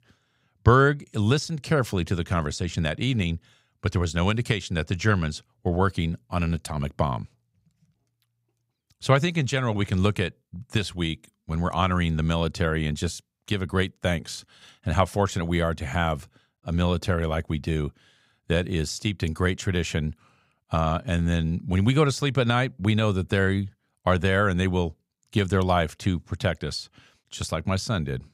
berg listened carefully to the conversation that evening but there was no indication that the germans were working on an atomic bomb so i think in general we can look at this week when we're honoring the military and just give a great thanks and how fortunate we are to have a military like we do that is steeped in great tradition. Uh, and then when we go to sleep at night, we know that they are there and they will give their life to protect us, just like my son did.